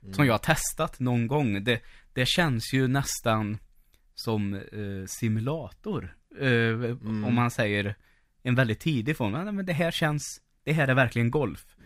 Som jag har testat någon gång Det, det känns ju nästan Som eh, simulator eh, mm. Om man säger En väldigt tidig form, men det här känns Det här är verkligen golf.